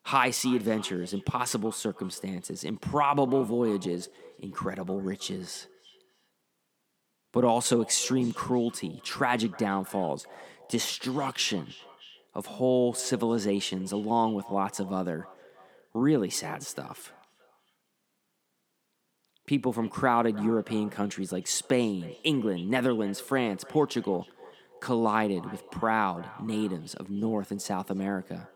high sea adventures impossible circumstances improbable voyages incredible riches but also extreme cruelty tragic downfalls destruction of whole civilizations, along with lots of other really sad stuff. People from crowded European countries like Spain, England, Netherlands, France, Portugal collided with proud natives of North and South America.